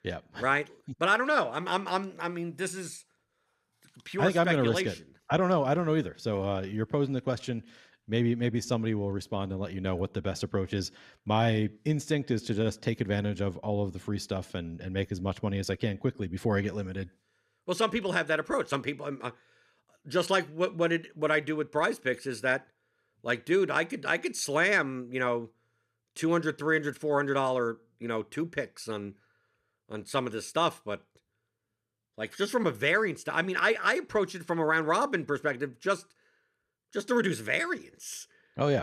yeah right but I don't know I'm I'm I mean this is pure I think speculation I'm gonna risk it. I don't know I don't know either so uh, you're posing the question. Maybe, maybe somebody will respond and let you know what the best approach is my instinct is to just take advantage of all of the free stuff and, and make as much money as I can quickly before I get limited well some people have that approach some people uh, just like what what it, what I do with prize picks is that like dude I could I could slam you know 200 300 400 you know two picks on on some of this stuff but like just from a variance stuff I mean I I approach it from a round robin perspective just just to reduce variance. Oh